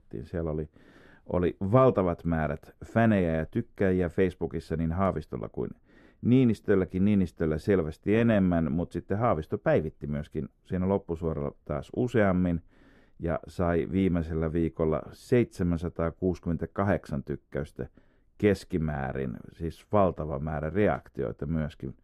Siellä oli, oli valtavat määrät fänejä ja tykkäjiä Facebookissa niin Haavistolla kuin Niinistölläkin. Niinistöllä selvästi enemmän, mutta sitten Haavisto päivitti myöskin siinä loppusuoralla taas useammin. Ja sai viimeisellä viikolla 768 tykkäystä keskimäärin, siis valtava määrä reaktioita myöskin.